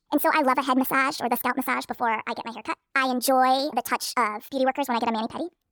And so I love a head massage or the scalp massage before I get my hair cut. I enjoy the touch of beauty workers when I get a mani petty.